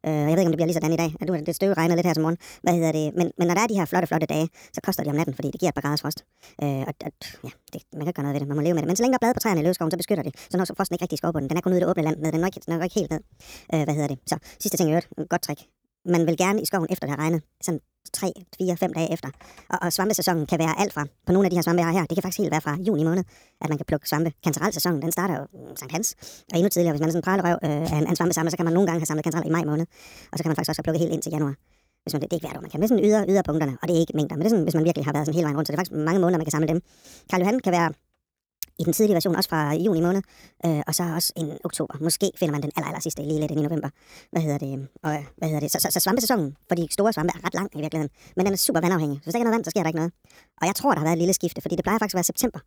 og jeg ved ikke, om det bliver lige sådan i dag, at nu er det lidt her som morgen, hvad hedder det, men, men når der er de her flotte, flotte dage, så koster de om natten, fordi det giver et par graders frost, øh, og, og ja, det, man kan ikke gøre noget ved det, man må leve med det, men så længe der er blade på træerne i løveskoven, så beskytter det, så når frosten ikke rigtig i skovbunden, den er kun ude i det åbne land, ned. Den, når ikke, den er når ikke helt ned, øh, hvad hedder det, så sidste ting i øvrigt, en godt trick, man vil gerne i skoven efter det har regnet, sådan tre, fire, fem dage efter. Og, og svampesæsonen kan være alt fra, på nogle af de her svampe, jeg har her, det kan faktisk helt være fra juni måned, at man kan plukke svampe. sæsonen, den starter jo Sankt Hans, og endnu tidligere, hvis man er sådan en pralerøv øh, af en, svampe samler, så kan man nogle gange have samlet kanceraler i maj måned, og så kan man faktisk også have plukket helt ind til januar. Hvis man, det er ikke hvert år, man kan. Det er sådan yder, punkterne, og det er ikke mængder. Men det er sådan, hvis man virkelig har været sådan hele vejen rundt. Så det er faktisk mange måneder, man kan samle dem. Karl kan være i den tidlige version, også fra juni måned, øh, og så også en oktober. Måske finder man den aller, aller sidste lige lidt i november. Hvad hedder det? Og, hvad hedder det? Så, så, så svampesæsonen for de store svampe er ret lang i virkeligheden, men den er super vandafhængig. Så hvis der ikke er noget vand, så sker der ikke noget. Og jeg tror, der har været et lille skifte, fordi det plejer faktisk at være september,